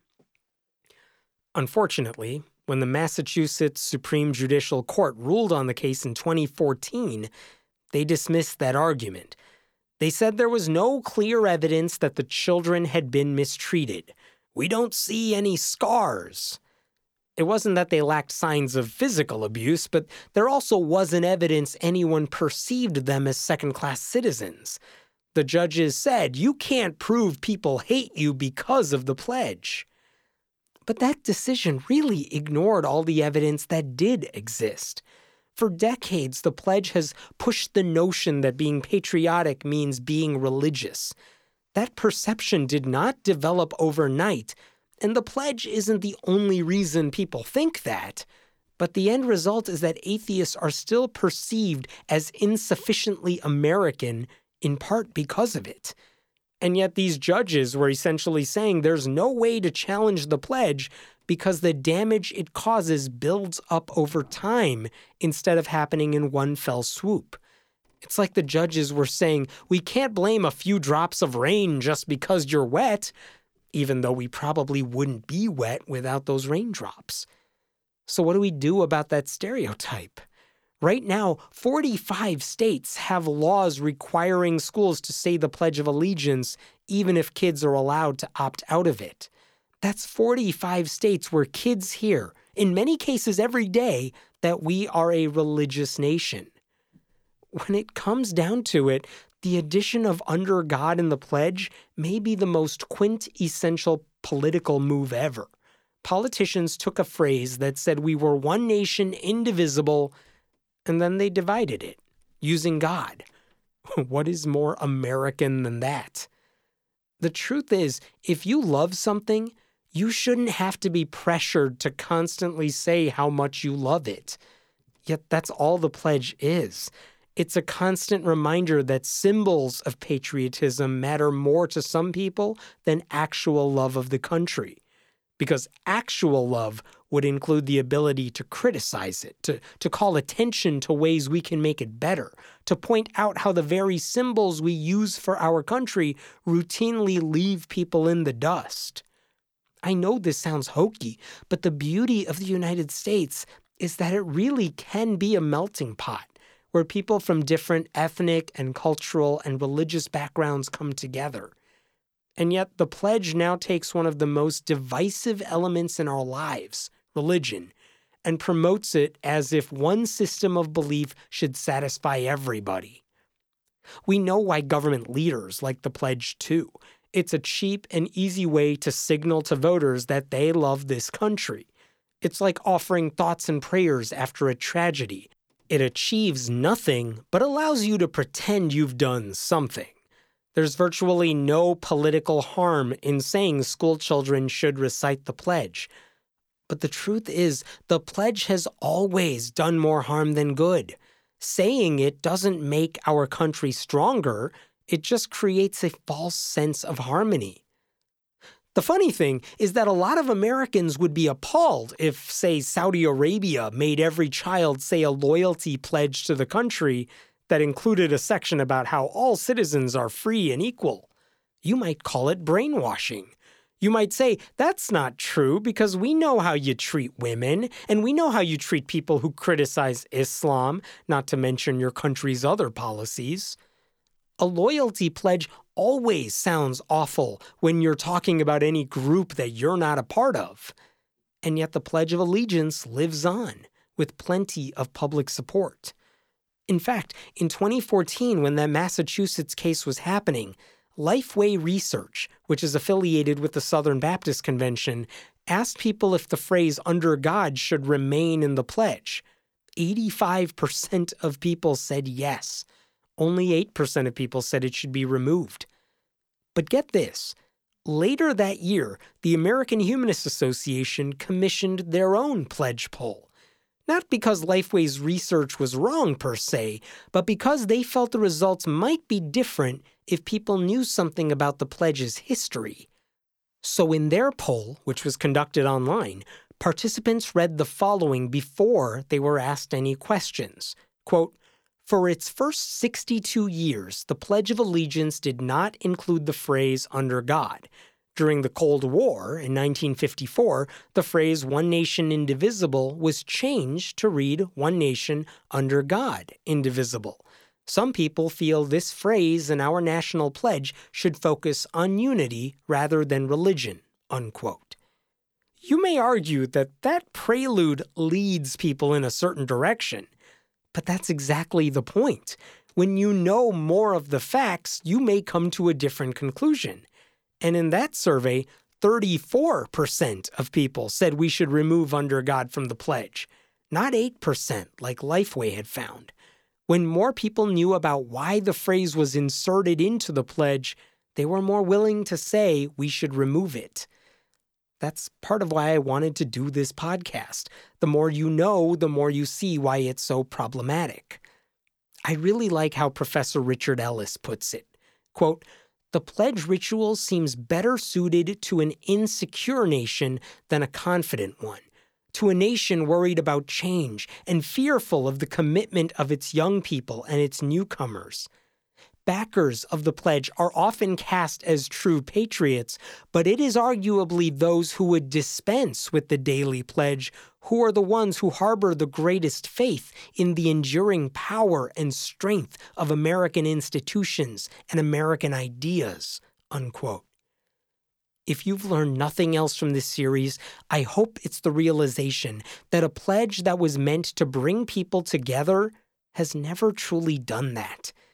Unfortunately, when the Massachusetts Supreme Judicial Court ruled on the case in 2014, they dismissed that argument. They said there was no clear evidence that the children had been mistreated. We don't see any scars. It wasn't that they lacked signs of physical abuse, but there also wasn't evidence anyone perceived them as second class citizens. The judges said, You can't prove people hate you because of the pledge. But that decision really ignored all the evidence that did exist. For decades, the pledge has pushed the notion that being patriotic means being religious. That perception did not develop overnight, and the pledge isn't the only reason people think that. But the end result is that atheists are still perceived as insufficiently American, in part because of it. And yet, these judges were essentially saying there's no way to challenge the pledge because the damage it causes builds up over time instead of happening in one fell swoop. It's like the judges were saying we can't blame a few drops of rain just because you're wet, even though we probably wouldn't be wet without those raindrops. So, what do we do about that stereotype? Right now, 45 states have laws requiring schools to say the Pledge of Allegiance, even if kids are allowed to opt out of it. That's 45 states where kids hear, in many cases every day, that we are a religious nation. When it comes down to it, the addition of under God in the pledge may be the most quintessential political move ever. Politicians took a phrase that said we were one nation, indivisible. And then they divided it using God. What is more American than that? The truth is, if you love something, you shouldn't have to be pressured to constantly say how much you love it. Yet that's all the pledge is it's a constant reminder that symbols of patriotism matter more to some people than actual love of the country because actual love would include the ability to criticize it to, to call attention to ways we can make it better to point out how the very symbols we use for our country routinely leave people in the dust i know this sounds hokey but the beauty of the united states is that it really can be a melting pot where people from different ethnic and cultural and religious backgrounds come together and yet, the pledge now takes one of the most divisive elements in our lives, religion, and promotes it as if one system of belief should satisfy everybody. We know why government leaders like the pledge, too. It's a cheap and easy way to signal to voters that they love this country. It's like offering thoughts and prayers after a tragedy, it achieves nothing, but allows you to pretend you've done something. There's virtually no political harm in saying schoolchildren should recite the pledge. But the truth is, the pledge has always done more harm than good. Saying it doesn't make our country stronger, it just creates a false sense of harmony. The funny thing is that a lot of Americans would be appalled if, say, Saudi Arabia made every child say a loyalty pledge to the country. That included a section about how all citizens are free and equal. You might call it brainwashing. You might say, that's not true because we know how you treat women and we know how you treat people who criticize Islam, not to mention your country's other policies. A loyalty pledge always sounds awful when you're talking about any group that you're not a part of. And yet the Pledge of Allegiance lives on with plenty of public support. In fact, in 2014, when that Massachusetts case was happening, Lifeway Research, which is affiliated with the Southern Baptist Convention, asked people if the phrase under God should remain in the pledge. 85% of people said yes. Only 8% of people said it should be removed. But get this later that year, the American Humanist Association commissioned their own pledge poll not because lifeway's research was wrong per se but because they felt the results might be different if people knew something about the pledge's history so in their poll which was conducted online participants read the following before they were asked any questions quote for its first sixty-two years the pledge of allegiance did not include the phrase under god during the Cold War in 1954, the phrase, one nation indivisible, was changed to read, one nation under God indivisible. Some people feel this phrase in our national pledge should focus on unity rather than religion. Unquote. You may argue that that prelude leads people in a certain direction, but that's exactly the point. When you know more of the facts, you may come to a different conclusion. And in that survey, 34% of people said we should remove under God from the pledge, not 8%, like Lifeway had found. When more people knew about why the phrase was inserted into the pledge, they were more willing to say we should remove it. That's part of why I wanted to do this podcast. The more you know, the more you see why it's so problematic. I really like how Professor Richard Ellis puts it. Quote, the pledge ritual seems better suited to an insecure nation than a confident one, to a nation worried about change and fearful of the commitment of its young people and its newcomers. Backers of the pledge are often cast as true patriots, but it is arguably those who would dispense with the daily pledge. Who are the ones who harbor the greatest faith in the enduring power and strength of American institutions and American ideas? Unquote. If you've learned nothing else from this series, I hope it's the realization that a pledge that was meant to bring people together has never truly done that.